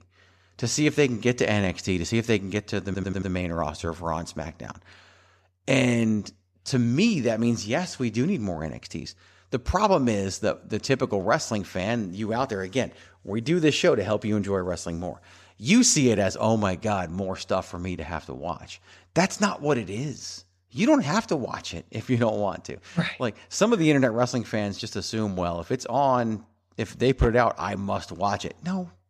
To see if they can get to NXT, to see if they can get to the main roster of Raw and SmackDown. And to me, that means, yes, we do need more NXTs. The problem is that the typical wrestling fan, you out there, again, we do this show to help you enjoy wrestling more. You see it as, oh my God, more stuff for me to have to watch. That's not what it is. You don't have to watch it if you don't want to. Right. Like some of the internet wrestling fans just assume, well, if it's on, if they put it out, I must watch it. No